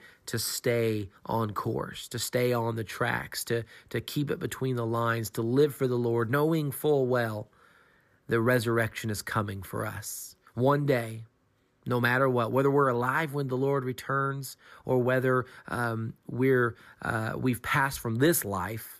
to stay on course to stay on the tracks to to keep it between the lines to live for the lord knowing full well the resurrection is coming for us one day, no matter what, whether we're alive when the Lord returns or whether um, we're, uh, we've passed from this life